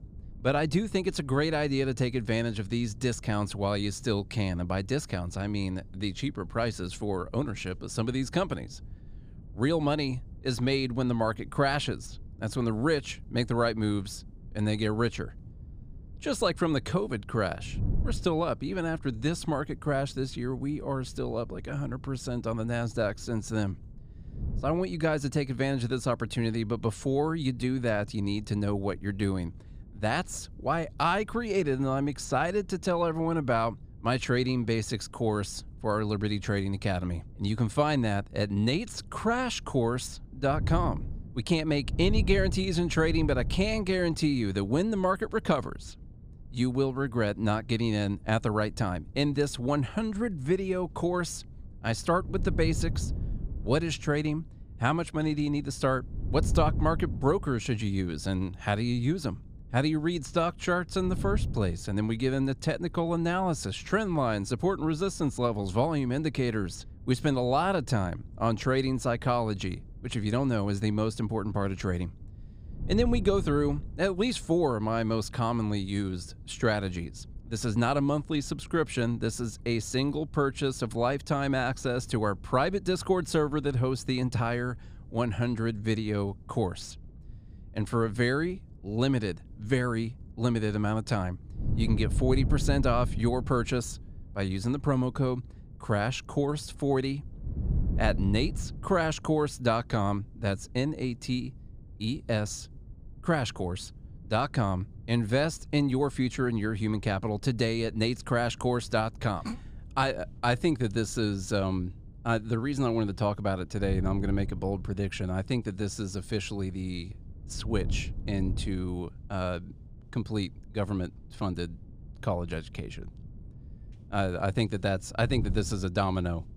but i do think it's a great idea to take advantage of these discounts while you still can and by discounts i mean the cheaper prices for ownership of some of these companies real money is made when the market crashes that's when the rich make the right moves and they get richer just like from the covid crash we're still up even after this market crash this year we are still up like 100% on the nasdaq since then so, I want you guys to take advantage of this opportunity. But before you do that, you need to know what you're doing. That's why I created, and I'm excited to tell everyone about my trading basics course for our Liberty Trading Academy. And you can find that at natescrashcourse.com. We can't make any guarantees in trading, but I can guarantee you that when the market recovers, you will regret not getting in at the right time. In this 100 video course, I start with the basics. What is trading? How much money do you need to start? What stock market brokers should you use? And how do you use them? How do you read stock charts in the first place? And then we give in the technical analysis, trend lines, support and resistance levels, volume indicators. We spend a lot of time on trading psychology, which, if you don't know, is the most important part of trading. And then we go through at least four of my most commonly used strategies. This is not a monthly subscription. This is a single purchase of lifetime access to our private Discord server that hosts the entire 100 video course. And for a very limited, very limited amount of time, you can get 40% off your purchase by using the promo code CRASHCourse40 at NATESCRASHCourse.com. That's N A T E S crashcourse.com invest in your future and your human capital today at natescrashcourse.com i i think that this is um I, the reason i wanted to talk about it today and i'm going to make a bold prediction i think that this is officially the switch into a uh, complete government funded college education i i think that that's i think that this is a domino